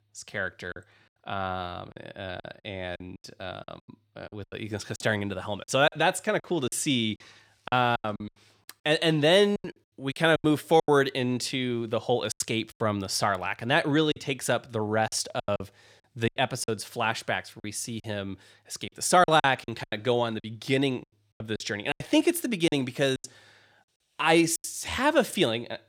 character. Um, uh, and, um, uh, with uh, staring into the helmet. So that, that's kind of cool to see. Um, and then we kind of move forward into the whole escape from the Sarlacc. And that really takes up the rest of the episode's flashbacks where we see him escape the Sarlacc and kind of go on the beginning of this journey. And I think it's the beginning because I have a feeling,